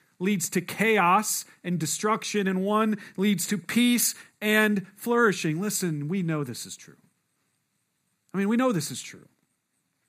leads to chaos and destruction, and one leads to peace and flourishing. Listen, we know this is true. I mean, we know this is true.